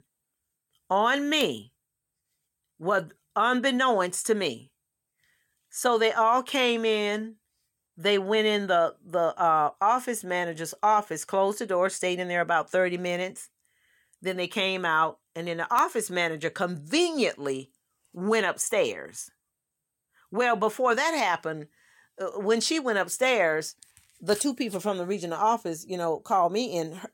on me, with unbeknownst to me. So, they all came in. They went in the, the uh, office manager's office, closed the door, stayed in there about 30 minutes. Then they came out, and then the office manager conveniently went upstairs. Well, before that happened, uh, when she went upstairs, the two people from the regional office, you know, called me in her,